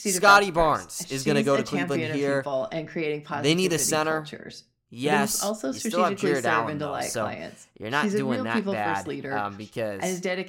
Scotty Barnes is going to go to Cleveland here. They need a center. Yes you still have jared allen though so you're not doing that bad um, because